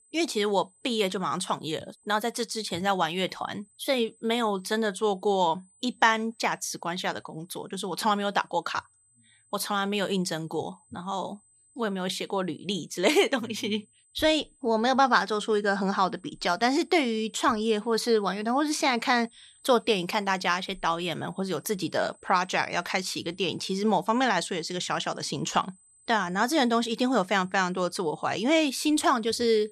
为其实我毕业就马上创业了，然后在这之前在玩乐团，所以没有真的做过一般价值观下的工作，就是我从来没有打过卡，我从来没有应征过，然后我也没有写过履历之类的东西。嗯所以我没有办法做出一个很好的比较，但是对于创业或是网乐等或是现在看做电影，看大家一些导演们，或是有自己的 project 要开启一个电影，其实某方面来说也是个小小的新创。对啊，然后这件东西一定会有非常非常多的自我怀疑，因为新创就是